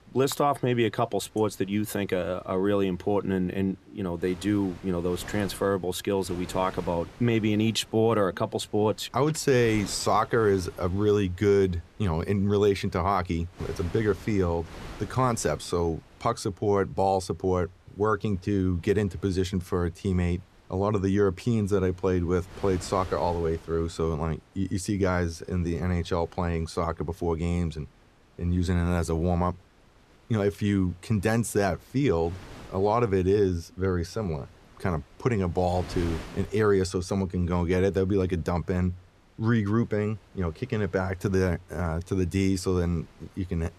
List off maybe a couple sports that you think are, are really important and, and, you know, they do, you know, those transferable skills that we talk about maybe in each sport or a couple sports. I would say soccer is a really good, you know, in relation to hockey, it's a bigger field. The concepts so puck support, ball support, working to get into position for a teammate. A lot of the Europeans that I played with played soccer all the way through. So, like, you see guys in the NHL playing soccer before games and, and using it as a warm up. You know, if you condense that field, a lot of it is very similar, kind of putting a ball to an area so someone can go get it. That would be like a dump in regrouping, you know, kicking it back to the uh, to the D so then you can